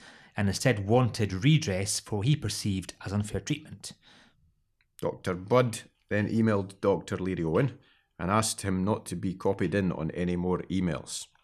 and instead wanted redress for what he perceived as unfair treatment. Dr. Budd then emailed Dr. Leary Owen and asked him not to be copied in on any more emails.